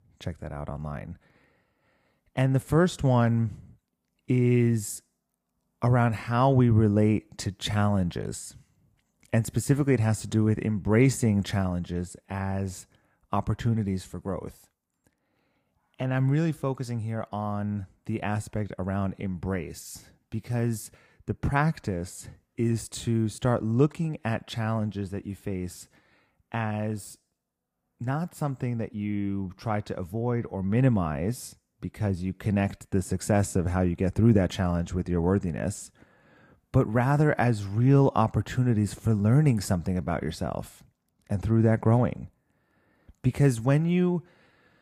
check that out online. And the first one is around how we relate to challenges. And specifically, it has to do with embracing challenges as opportunities for growth. And I'm really focusing here on the aspect around embrace, because the practice is to start looking at challenges that you face as not something that you try to avoid or minimize. Because you connect the success of how you get through that challenge with your worthiness, but rather as real opportunities for learning something about yourself and through that growing. Because when you